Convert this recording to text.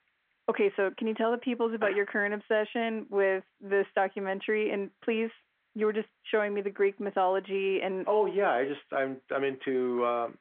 Okay, so can you tell the peoples about your current obsession with this documentary? And please, You were just showing me the Greek mythology, and oh yeah, I just I'm I'm into um,